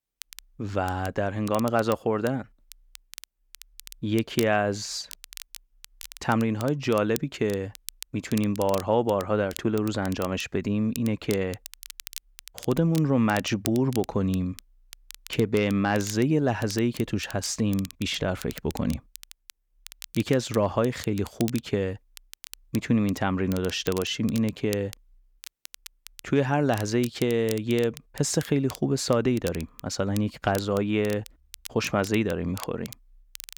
و در هنگام غذا خوردن یکی از تمرین های جالبی که میتونیم بارها و بارها در طول روز انجامش بدیم اینه که خودمون رو مجبور بکنیم که به مزه لحظه که توش هستیم بیشتر فکر بکنیم یکی از راه های خیلی خوبی که میتونیم این تمرین رو داشته باشیم اینه که توی هر لحظه که یه حس خیلی خوب ساده داریم مثلا یک غذای خوشمزه‌ای داریم میخوریم